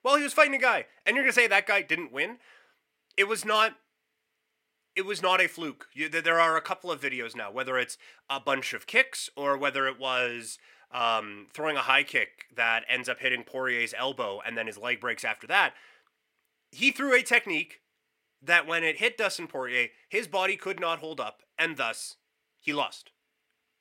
while he was fighting a guy, and you're gonna say that guy didn't win. It was not. It was not a fluke. You, th- there are a couple of videos now, whether it's a bunch of kicks or whether it was um, throwing a high kick that ends up hitting Poirier's elbow, and then his leg breaks after that. He threw a technique that, when it hit Dustin Poirier, his body could not hold up, and thus he lost.